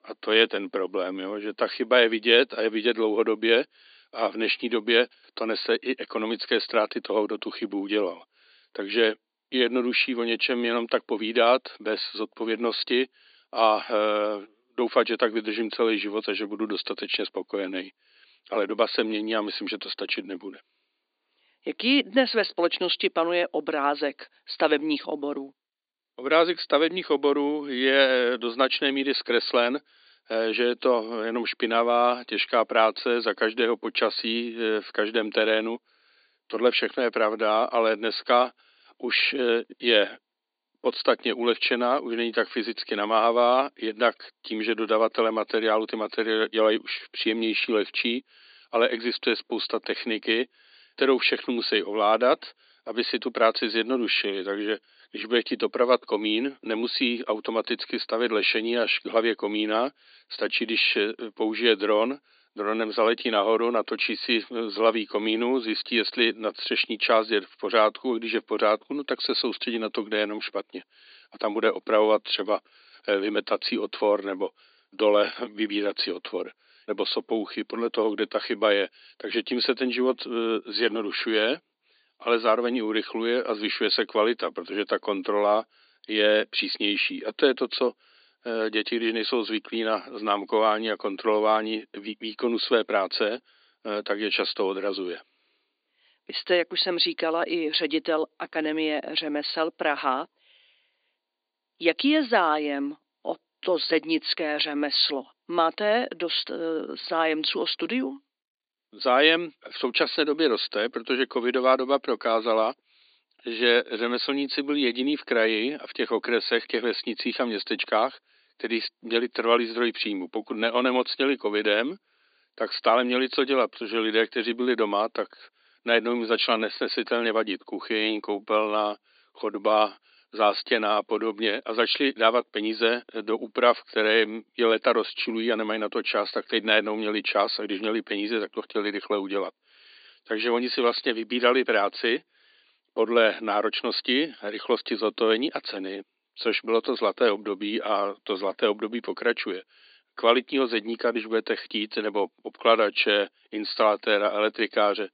A to je ten problém, že ta chyba je vidět a je vidět dlouhodobě a v dnešní době to nese i ekonomické ztráty toho, kdo tu chybu udělal. Takže... Je jednodušší o něčem jenom tak povídat bez zodpovědnosti a doufat, že tak vydržím celý život a že budu dostatečně spokojený. Ale doba se mění a myslím, že to stačit nebude. Jaký dnes ve společnosti panuje obrázek stavebních oborů? Obrázek stavebních oborů je do značné míry zkreslen, že je to jenom špinavá, těžká práce za každého počasí, v každém terénu. Tohle všechno je pravda, ale dneska už je podstatně ulehčená, už není tak fyzicky namáhavá. Jednak tím, že dodavatele materiálu ty materiály dělají už příjemnější, lehčí, ale existuje spousta techniky, kterou všechno musí ovládat, aby si tu práci zjednodušili. Takže když bude chtít opravat komín, nemusí automaticky stavit lešení až k hlavě komína. Stačí, když použije dron, Dronem zaletí nahoru, natočí si zlavý komínu, zjistí, jestli nadstřešní část je v pořádku. Když je v pořádku, no, tak se soustředí na to, kde je jenom špatně. A tam bude opravovat třeba vymetací otvor nebo dole vybírací otvor. Nebo sopouchy podle toho, kde ta chyba je. Takže tím se ten život zjednodušuje, ale zároveň urychluje a zvyšuje se kvalita, protože ta kontrola je přísnější. A to je to, co... Děti, když nejsou zvyklí na známkování a kontrolování výkonu své práce, tak je často odrazuje. Vy jste, jak už jsem říkala, i ředitel Akademie řemesel Praha. Jaký je zájem o to zednické řemeslo? Máte dost zájemců o studiu? Zájem v současné době roste, protože covidová doba prokázala, že řemeslníci byli jediní v kraji a v těch okresech, těch vesnicích a městečkách který měli trvalý zdroj příjmu. Pokud neonemocněli covidem, tak stále měli co dělat, protože lidé, kteří byli doma, tak najednou jim začala nesnesitelně vadit kuchyň, koupelna, chodba, zástěna a podobně a začali dávat peníze do úprav, které jim je leta rozčilují a nemají na to čas, tak teď najednou měli čas a když měli peníze, tak to chtěli rychle udělat. Takže oni si vlastně vybírali práci podle náročnosti, rychlosti zhotovení a ceny což bylo to zlaté období a to zlaté období pokračuje. Kvalitního zedníka, když budete chtít, nebo obkladače, instalatéra, elektrikáře,